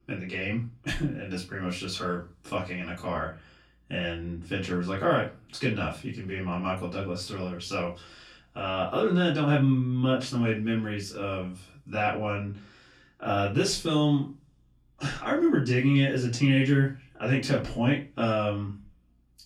in the game. and it's pretty much just her fucking in a car. And venture was like, all right, it's good enough. You can be in my Michael Douglas thriller. So, uh, other than that, I don't have much in the way of memories of that one. Uh, this film, I remember digging it as a teenager. I think to a point um